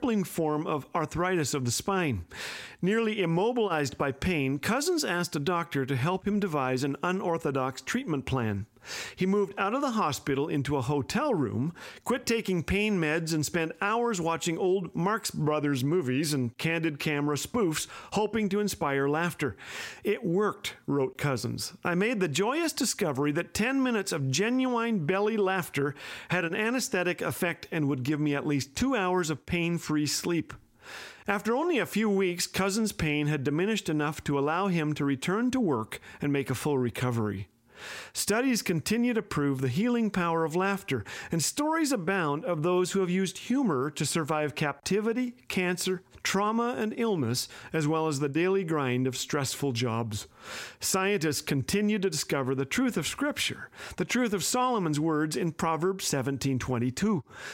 form of arthritis of the spine. Nearly immobilized by pain, Cousins asked a doctor to help him devise an unorthodox treatment plan. He moved out of the hospital into a hotel room, quit taking pain meds, and spent hours watching old Marx Brothers movies and candid camera spoofs, hoping to inspire laughter. It worked, wrote Cousins. I made the joyous discovery that 10 minutes of genuine belly laughter had an anesthetic effect and would give me at least two hours of pain free sleep after only a few weeks cousin's pain had diminished enough to allow him to return to work and make a full recovery. studies continue to prove the healing power of laughter and stories abound of those who have used humor to survive captivity cancer trauma and illness as well as the daily grind of stressful jobs scientists continue to discover the truth of scripture the truth of solomon's words in proverbs seventeen twenty two